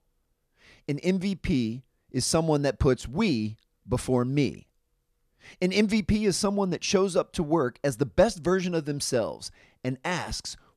An MVP is someone that puts we before me. An MVP is someone that shows up to work as the best version of themselves and asks,